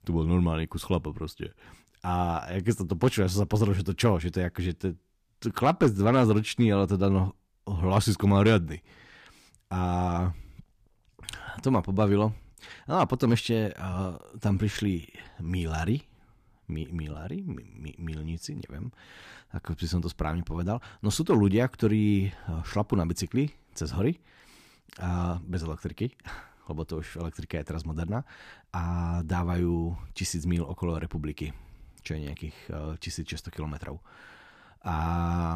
To bol normálny kus chlapa proste. A keď som to počul, ja som sa pozrel, že to čo, že to je akože to je, Klapec 12 ročný, ale hlasisko mal riadny. A to ma pobavilo. No a potom ešte uh, tam prišli milári. Mi, milári? Mi, mi, milníci? Neviem. Ako by som to správne povedal. No sú to ľudia, ktorí šlapú na bicykli cez hory. Uh, bez elektriky, lebo to už elektrika je teraz moderná. A dávajú tisíc mil okolo republiky. Čo je nejakých tisíc km. kilometrov. A